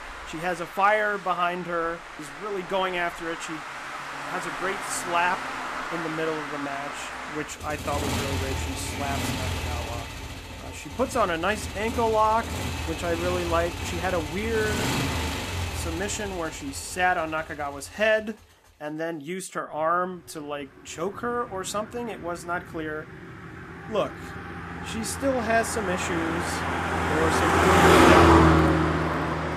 She has a fire behind her. She's really going after it. She has a great slap in the middle of the match, which I thought was really great. She slaps Nakagawa. Uh, she puts on a nice ankle lock, which I really liked. She had a weird submission where she sat on Nakagawa's head and then used her arm to like choke her or something. It was not clear. Look. She still has some issues. There were some moves that were